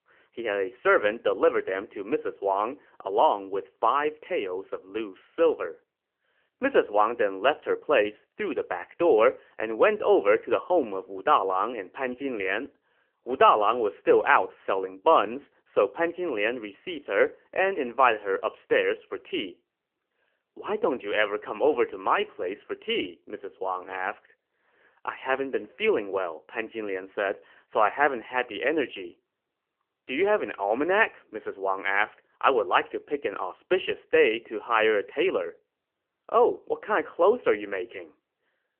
He had a servant deliver them to Mrs. Wang along with five taels of loose silver. Mrs. Wang then left her place through the back door and went over to the home of Wu Dalang and Pan Jinlian. Wu Dalang was still out selling buns, so Pan Lian received her and invited her upstairs for tea. Why don't you ever come over to my place for tea, Mrs. Wang asked. I haven't been feeling well, Pan Lian said. So I haven't had the energy. Do you have an almanac, Mrs. Wang asked? I would like to pick an auspicious day to hire a tailor. Oh, what kind of clothes are you making?